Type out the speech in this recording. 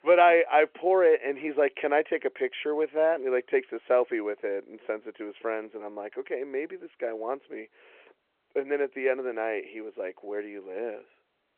but I, I pour it and he's like, can I take a picture with that? And he like takes a selfie with it and sends it to his friends. And I'm like, okay, maybe this guy wants me. And then at the end of the night, he was like, where do you live?